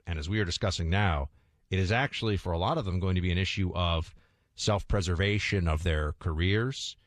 and as we are discussing now, it is actually for a lot of them going to be an issue of self preservation of their careers,